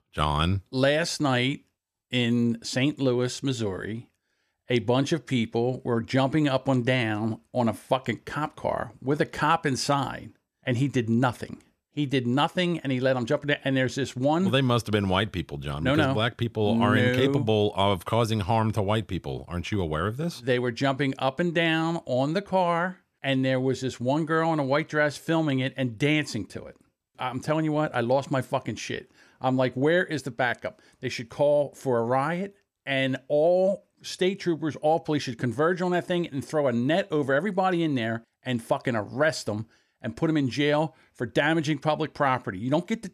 John. Last night in St. Louis, Missouri, a bunch of people were jumping up and down on a fucking cop car with a cop inside, and he did nothing. He did nothing and he let them jump. And there's this one. Well, they must have been white people, John. No, because no. Because black people are no. incapable of causing harm to white people. Aren't you aware of this? They were jumping up and down on the car, and there was this one girl in a white dress filming it and dancing to it. I'm telling you what, I lost my fucking shit. I'm like, where is the backup? They should call for a riot, and all state troopers, all police should converge on that thing and throw a net over everybody in there and fucking arrest them. And put him in jail for damaging public property. You don't get the